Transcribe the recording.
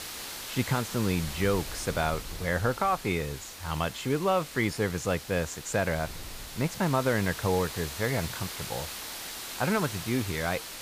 She constantly jokes about where her coffee is, how much she would love free service like this, etc. It makes my mother and her coworkers very uncomfortable. I don't know what to do here. I,